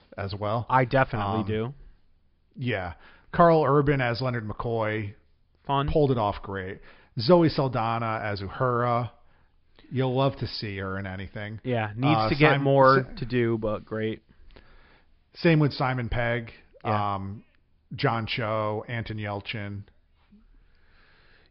as well. I definitely um, do. Yeah. Carl Urban as Leonard McCoy. Fun. Pulled it off great. Zoe Saldana as Uhura. You'll love to see her in anything. Yeah, needs uh, to get Simon, more to do, but great. Same with Simon Pegg, yeah. um, John Cho, Anton Yelchin.